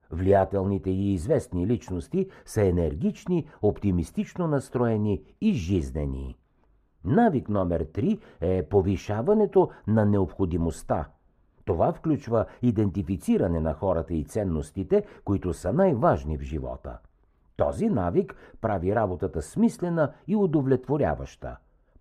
Влиятелните и известни личности са енергични, оптимистично настроени и жизнени. Навик номер 3 е повишаването на необходимостта. Това включва идентифициране на хората и ценностите, които са най-важни в живота. Този навик прави работата смислена и удовлетворяваща.